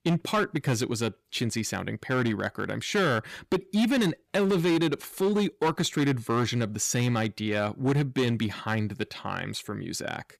in part because it was a chintzy-sounding parody record, I'm sure, but even an elevated, fully orchestrated version of the same idea would have been behind the times for Muzak